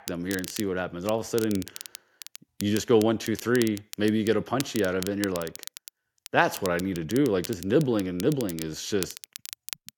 them here and see what happens. And all of a sudden, you just go one, two, three, maybe you get a punchy out of it, and you're like, that's what I need to do. Like, just nibbling and nibbling is just.